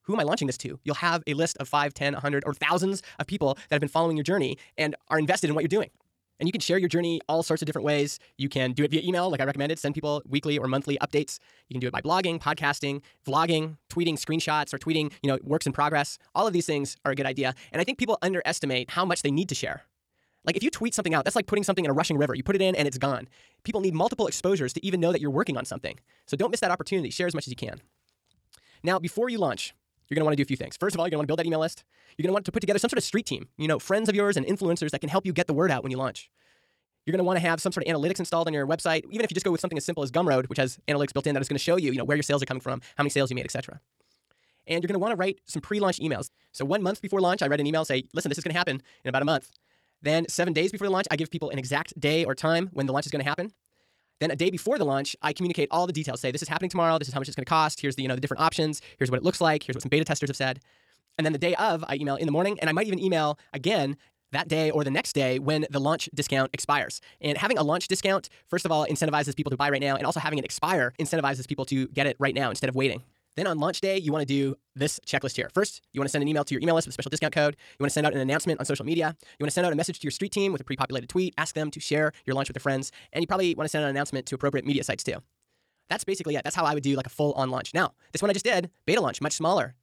who am I launching this to? You'll have a list of five, 10, 100, or thousands of people that have been following your journey and are invested in what you're doing and you can share your journey all sorts of different ways you can do it via email like i recommended send people weekly or monthly updates you can do it by blogging podcasting vlogging tweeting screenshots or tweeting you know works in progress all of these things are a good idea and i think people underestimate how much they need to share like if you tweet something out that's like putting something in a rushing river you put it in and it's gone people need multiple exposures to even know that you're working on something. So don't miss that opportunity. Share as much as you can. Now, before you launch, you're going to want to do a few things. First of all, you're going to want to build that email list. You're going to want to put together some sort of street team, you know, friends of yours and influencers that can help you get the word out when you launch. You're going to want to have some sort of analytics installed on your website. Even if you just go with something as simple as Gumroad, which has analytics built in that is going to show you, you know, where your sales are coming from, how many sales you made, etc. And you're going to want to write some pre-launch emails. So one month before launch, I write an email say, "Listen, this is going to happen in about a month." Then 7 days before the launch, I give people an exact day or time when the launch is going to happen. Then a day before the launch, I communicate all the details. Say this is happening tomorrow, this is how much it's going to cost, here's the, you know, the different options, here's what it looks like, here's what some beta testers have said. And then the day of, I email in the morning and I might even email again that day or the next day when the launch discount expires. And having a launch discount First of all, incentivizes people to buy right now, and also having it expire incentivizes people to get it right now instead of waiting. Then on launch day, you wanna do this checklist here. First, you wanna send an email to your email list with a special discount code. You wanna send out an announcement on social media. You wanna send out a message to your street team with a pre populated tweet, ask them to share your launch with their friends, and you probably wanna send an announcement to appropriate media sites too that's basically it that's how i would do like a full on launch now this one i just did beta launch much smaller